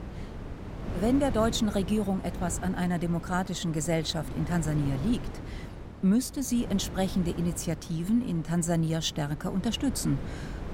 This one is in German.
Wenn der deutschen Regierung etwas an einer demokratischen Gesellschaft in Tansania liegt, Müsste sie entsprechende Initiativen in Tansania stärker unterstützen